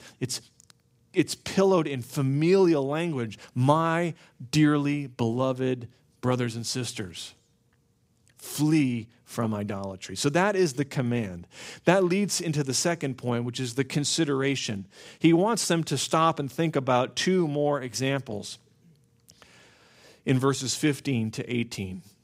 it's it's pillowed in familial language. My dearly beloved brothers and sisters, flee. From idolatry. So that is the command. That leads into the second point, which is the consideration. He wants them to stop and think about two more examples in verses 15 to